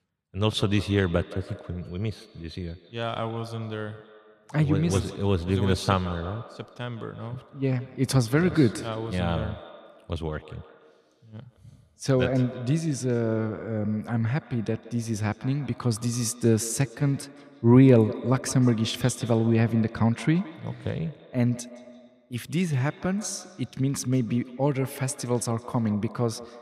And also this year, but I think we, we missed this year. Yeah, I was in there. It I was, you missed was, it, was it? was during it was the summer, se- right? September, no? Yeah. It was very yes. good. I was yeah, It was working. So, but and this is, uh, um, I'm happy that this is happening because this is the second real Luxembourgish festival we have in the country. Okay. And if this happens, it means maybe other festivals are coming because